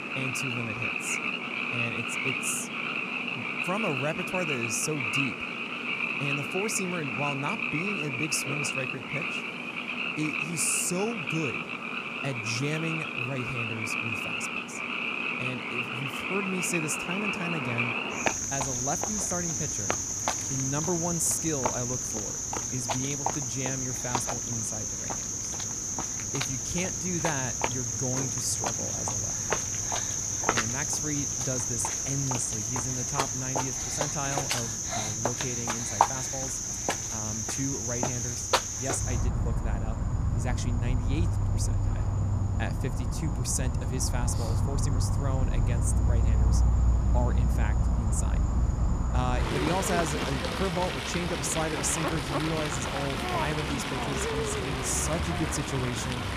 and to limit hits, and it's it's from a repertoire that is so deep. And the four seamer, while not being a big swing strike rate pitch, it, he's so good at jamming right-handers with fastballs. And if you've heard me say this time and time again, as a lefty starting pitcher. The number one skill I look for is being able to jam your fastball inside to right-handers. If you can't do that, you're going to struggle as a lefty. And Max Freed does this endlessly. He's in the top 90th percentile of, of locating inside fastballs um, to right-handers. Yes, I did look that up. He's actually 98th percentile at 52% of his fastballs. Four-seamers thrown against the right-handers are in fact inside. Uh, but he also has a curveball, a changeup, a slider, a sinker. He utilizes all five of these pitches. He's in such a good situation